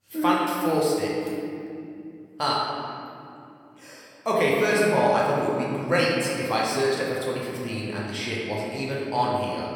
Fant4 Stick. Ha. Huh. Okay, first of all, I thought it would be great if I searched FF twenty fifteen and the shit wasn't even on here.